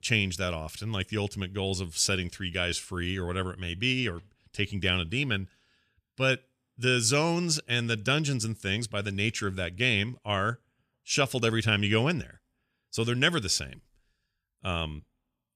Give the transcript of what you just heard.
change that often, like the ultimate goals of setting three guys free or whatever it may be, or taking down a demon. But the zones and the dungeons and things, by the nature of that game, are shuffled every time you go in there, so they're never the same. Um,